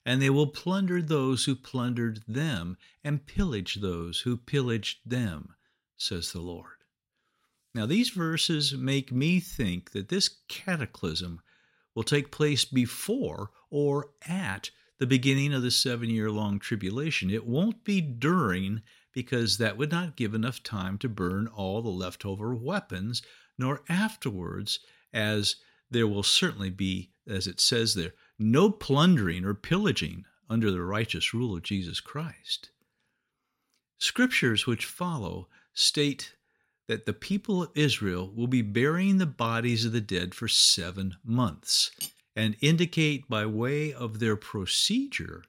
and they will plunder those who plundered them and pillage those who pillaged them says the lord now these verses make me think that this cataclysm will take place before or at the beginning of the seven-year long tribulation it won't be during because that would not give enough time to burn all the leftover weapons nor afterwards as there will certainly be as it says there no plundering or pillaging under the righteous rule of Jesus Christ scriptures which follow state that the people of israel will be burying the bodies of the dead for seven months and indicate by way of their procedure